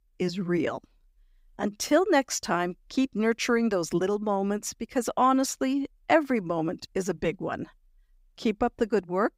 is real. Until next time, keep nurturing those little moments because honestly, every moment is a big one. Keep up the good work,